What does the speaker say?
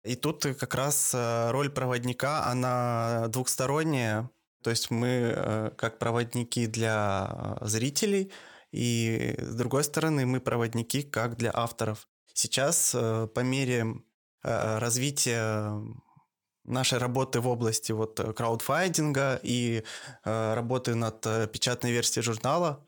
И тут как раз роль проводника, она двухсторонняя. То есть мы как проводники для зрителей, и с другой стороны мы проводники как для авторов. Сейчас по мере развития нашей работы в области вот краудфайдинга и работы над печатной версией журнала,